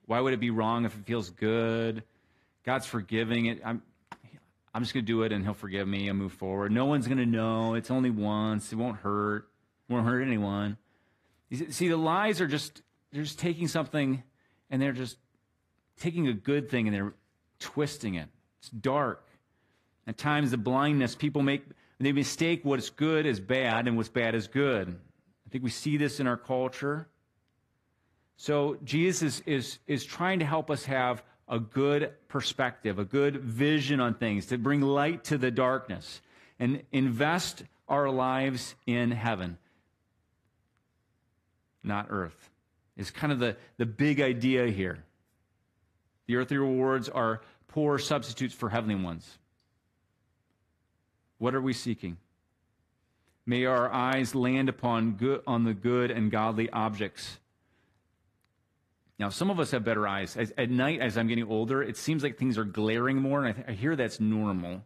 Why would it be wrong if it feels good? God's forgiving it. I'm, I'm just gonna do it, and he'll forgive me. I move forward. No one's gonna know. It's only once. It won't hurt. Won't hurt anyone. See, the lies are just—they're just taking something, and they're just taking a good thing and they're twisting it. It's dark. At times, the blindness people make—they mistake what's good as bad, and what's bad is good. I think we see this in our culture. So Jesus is is, is trying to help us have. A good perspective, a good vision on things, to bring light to the darkness and invest our lives in heaven, not earth. It's kind of the, the big idea here. The earthly rewards are poor substitutes for heavenly ones. What are we seeking? May our eyes land upon good, on the good and godly objects. Now, some of us have better eyes. At night, as I'm getting older, it seems like things are glaring more, and I, th- I hear that's normal.